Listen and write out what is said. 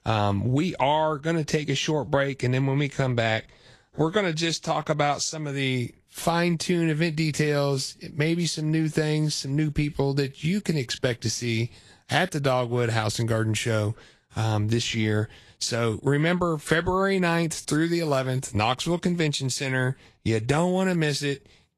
um, we are going to take a short break and then when we come back we're going to just talk about some of the fine-tuned event details maybe some new things some new people that you can expect to see at the dogwood house and garden show um, this year so remember february 9th through the 11th knoxville convention center you don't want to miss it